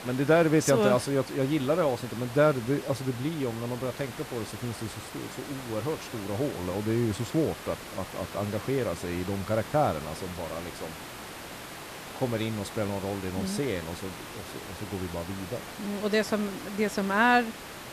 Men det där vet så... jag inte. Alltså, jag, jag gillar det avsnittet. Men där, det, alltså det blir ju om när man börjar tänka på det så finns det ju så, så oerhört stora hål. Och det är ju så svårt att, att, att engagera sig i de karaktärerna som bara liksom kommer in och spelar någon roll i någon mm. scen. Och så, och, så, och så går vi bara vidare. Mm, och det som, det som är...